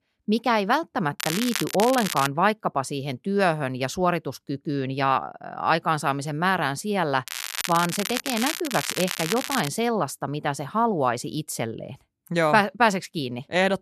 mikä ei välttämättä liity ollenkaan vaikkapa siihen työhön ja suorituskykyyn ja aikaansaamisen määrään siellä, vaan se tekee näkyväksi ehkä jotain sellaista, mitä se haluaisi itselleen. Pääseekö kiinni?